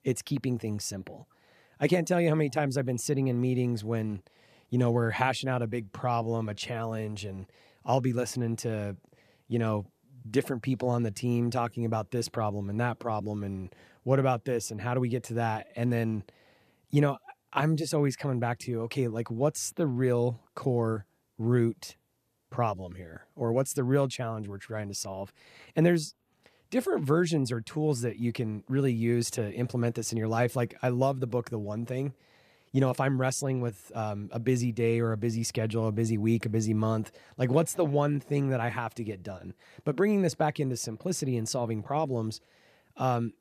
it's keeping things simple i can't tell you how many times i've been sitting in meetings when you know we're hashing out a big problem a challenge and i'll be listening to you know different people on the team talking about this problem and that problem and what about this and how do we get to that and then you know I'm just always coming back to okay, like what's the real core root problem here, or what's the real challenge we're trying to solve? And there's different versions or tools that you can really use to implement this in your life. Like I love the book The One Thing. You know, if I'm wrestling with um, a busy day or a busy schedule, a busy week, a busy month, like what's the one thing that I have to get done? But bringing this back into simplicity and solving problems, um,